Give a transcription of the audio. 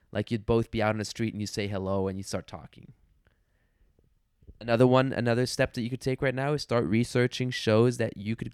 Like you'd both be out on the street and you say hello and you start talking. Another one another step that you could take right now is start researching shows that you could